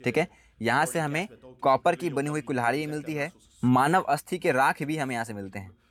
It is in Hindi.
है यहाँ से हमें कॉपर की बनी हुई कुल्हाड़ी मिलती है मानव अस्थि के राख भी हमें यहाँ से मिलते हैं